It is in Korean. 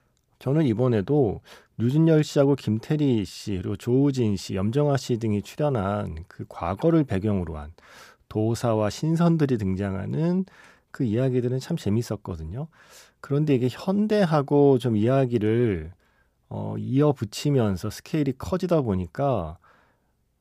저는 이번에도 류진열 씨하고 김태리 씨, 그리고 조우진 씨, 염정아씨 등이 출연한 그 과거를 배경으로 한 도사와 신선들이 등장하는 그 이야기들은 참 재밌었거든요. 그런데 이게 현대하고 좀 이야기를 어, 이어 붙이면서 스케일이 커지다 보니까